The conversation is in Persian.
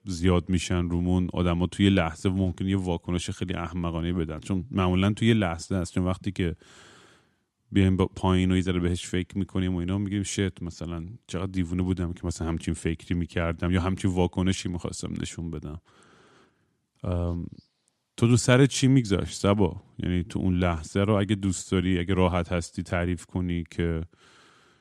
زیاد میشن رومون آدما توی لحظه ممکن یه واکنش خیلی احمقانه بدن چون معمولا توی لحظه است چون وقتی که بیایم با پایین و بهش فکر میکنیم و اینا میگیم شت مثلا چقدر دیوونه بودم که مثلا همچین فکری میکردم یا همچین واکنشی میخواستم نشون بدم تو دو سر چی میگذاشت سبا یعنی تو اون لحظه رو اگه دوست داری اگه راحت هستی تعریف کنی